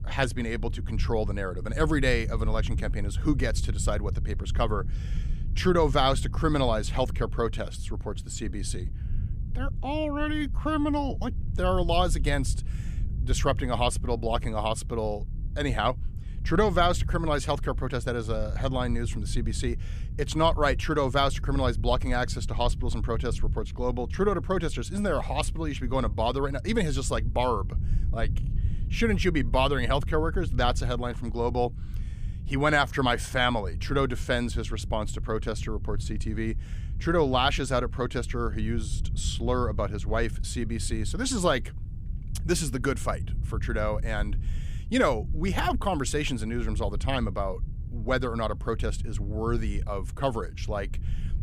has been able to control the narrative. and every day of an election campaign is who gets to decide what the papers cover. trudeau vows to criminalize healthcare protests reports the cbc. they're already criminal like there are laws against disrupting a hospital, blocking a hospital anyhow. Trudeau vows to criminalize healthcare protests. That is a headline news from the CBC. It's not right. Trudeau vows to criminalize blocking access to hospitals and protests, reports Global. Trudeau to protesters. Isn't there a hospital you should be going to bother right now? Even his just like barb. Like, shouldn't you be bothering healthcare workers? That's a headline from Global. He went after my family. Trudeau defends his response to protester, reports CTV. Trudeau lashes out at protester who used slur about his wife, CBC. So this is like. This is the good fight for Trudeau, and you know we have conversations in newsrooms all the time about whether or not a protest is worthy of coverage. Like,